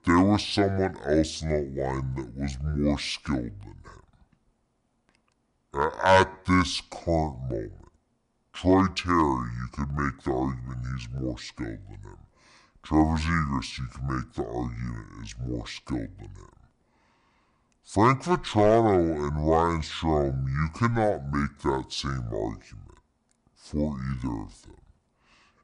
there was someone else in that line that was more skilled than him at this current moment. Troy Terry, you could make the argument he's more skilled than him. Trevor Zegers, you can make the argument is more skilled than him. Frank Vitrano and Ryan Strome, you cannot make that same argument for either of them.